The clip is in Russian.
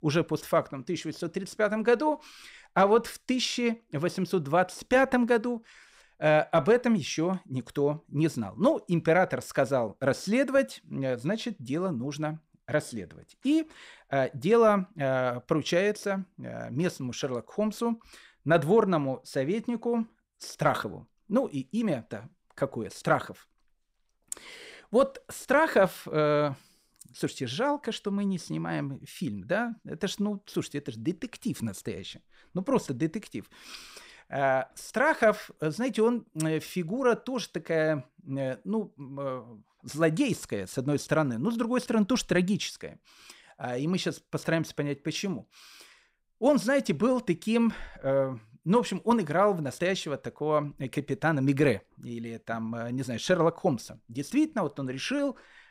уже постфактом в 1835 году, а вот в 1825 году. Об этом еще никто не знал. Ну, император сказал расследовать, значит, дело нужно расследовать. И а, дело а, поручается местному Шерлок Холмсу, надворному советнику Страхову. Ну, и имя-то какое? Страхов. Вот Страхов... Э, слушайте, жалко, что мы не снимаем фильм, да? Это ж, ну, слушайте, это же детектив настоящий. Ну, просто Детектив. Страхов, знаете, он фигура тоже такая, ну, злодейская с одной стороны, но с другой стороны тоже трагическая, и мы сейчас постараемся понять, почему. Он, знаете, был таким, ну, в общем, он играл в настоящего такого капитана Мигре или там, не знаю, Шерлока Холмса. Действительно, вот он решил